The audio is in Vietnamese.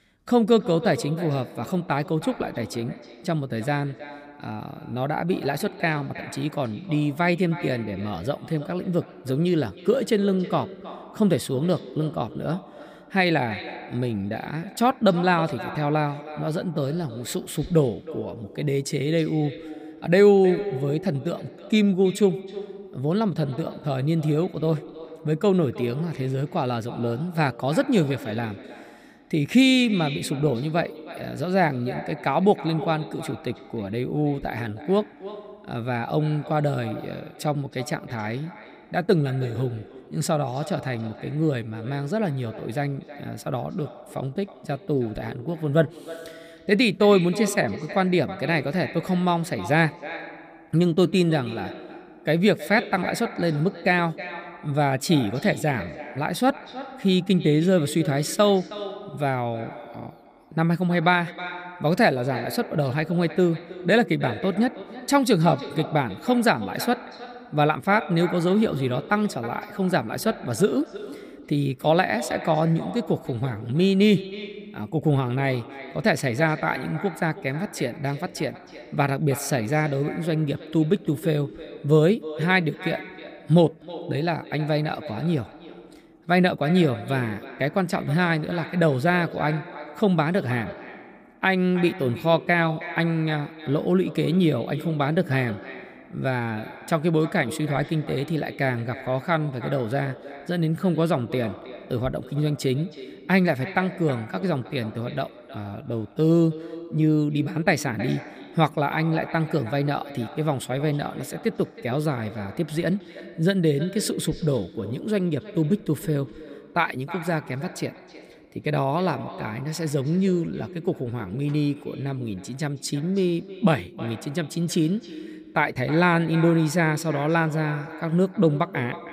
không cơ cấu tài chính phù hợp và không tái cấu trúc lại tài chính trong một thời gian à, nó đã bị lãi suất cao mà thậm chí còn đi vay thêm tiền để mở rộng thêm các lĩnh vực giống như là cưỡi trên lưng cọp không thể xuống được lưng cọp nữa hay là mình đã chót đâm lao thì phải theo lao nó dẫn tới là một sự sụp đổ của một cái đế chế du du à, với thần tượng kim gu chung vốn là một thần tượng thời niên thiếu của tôi với câu nổi tiếng là thế giới quả là rộng lớn và có rất nhiều việc phải làm thì khi mà bị sụp đổ như vậy Rõ ràng những cái cáo buộc liên quan cựu chủ tịch của DU tại Hàn Quốc Và ông qua đời trong một cái trạng thái đã từng là người hùng Nhưng sau đó trở thành một cái người mà mang rất là nhiều tội danh Sau đó được phóng tích ra tù tại Hàn Quốc vân vân Thế thì tôi muốn chia sẻ một cái quan điểm Cái này có thể tôi không mong xảy ra Nhưng tôi tin rằng là cái việc phép tăng lãi suất lên mức cao Và chỉ có thể giảm lãi suất khi kinh tế rơi vào suy thoái sâu vào năm 2023 và có thể là giảm lãi suất vào đầu 2024. Đấy là kịch bản tốt nhất. Trong trường hợp kịch bản không giảm lãi suất và lạm phát nếu có dấu hiệu gì đó tăng trở lại không giảm lãi suất và giữ thì có lẽ sẽ có những cái cuộc khủng hoảng mini. À, cuộc khủng hoảng này có thể xảy ra tại những quốc gia kém phát triển, đang phát triển và đặc biệt xảy ra đối với những doanh nghiệp too big to fail với hai điều kiện. Một, đấy là anh vay nợ quá nhiều vay nợ quá nhiều và cái quan trọng thứ hai nữa là cái đầu ra của anh không bán được hàng anh bị tồn kho cao anh lỗ lũy kế nhiều anh không bán được hàng và trong cái bối cảnh suy thoái kinh tế thì lại càng gặp khó khăn về cái đầu ra dẫn đến không có dòng tiền từ hoạt động kinh doanh chính anh lại phải tăng cường các cái dòng tiền từ hoạt động đầu tư như đi bán tài sản đi hoặc là anh lại tăng cường vay nợ thì cái vòng xoáy vay nợ nó sẽ tiếp tục kéo dài và tiếp diễn dẫn đến cái sự sụp đổ của những doanh nghiệp to big to fail tại những quốc gia kém phát triển thì cái đó là một cái nó sẽ giống như là cái cuộc khủng hoảng mini của năm 1997 1999 tại Thái Lan, Indonesia sau đó lan ra các nước Đông Bắc Á.